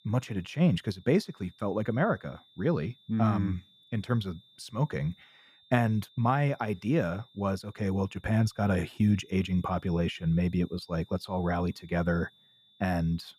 much it had changed because it basically felt like America, really, mm-hmm. um, in terms of smoking. And my idea was okay, well, Japan's got a huge aging population. Maybe it was like, let's all rally together and